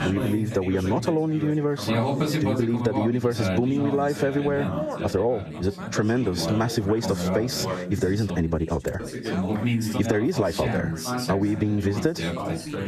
Do you believe that we are not alone in the universe? Do you believe that the universe is booming with life everywhere? After all, it's a tremendous, massive waste of space if there isn't anybody out there. If there is life out there, are we being visited?